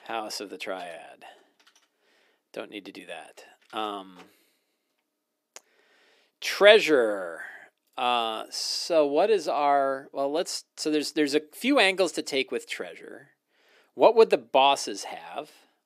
House of the Triad. Don't need to do that. Um, treasure. Uh so what is our well let's so there's there's a few angles to take with treasure. What would the bosses have?